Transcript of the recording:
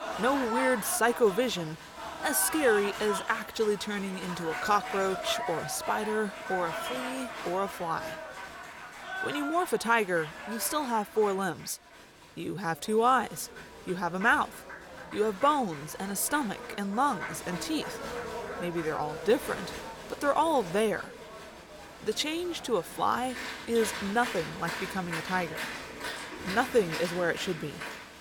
no weird psychovision as scary as actually turning into a cockroach or a spider or a flea or a fly. When you morph a tiger, you still have four limbs. You have two eyes. You have a mouth. You have bones and a stomach and lungs and teeth. Maybe they're all different, but they're all there. The change to a fly is nothing like becoming a tiger. Nothing is where it should be.